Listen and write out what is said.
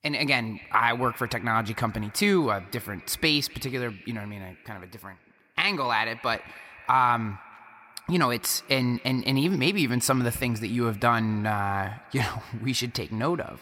and again i work for a technology company too a different space particular you know what i mean a kind of a different angle at it but um, you know, it's and and and even maybe even some of the things that you have done. Uh, you know, we should take note of.